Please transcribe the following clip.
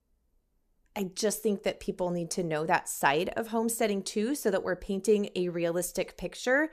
I just think that people need to know that side of homesteading too, so that we're painting a realistic picture